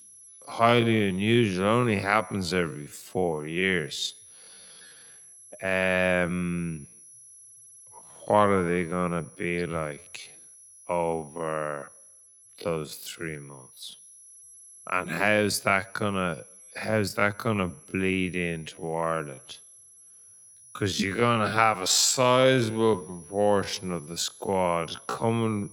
highly unusual, It only happens every 4 years. Um, what are they going to be like over those 3 months? And how's that going to how's that going to bleed into Ireland? Because you're going to have a sizable proportion of the squad coming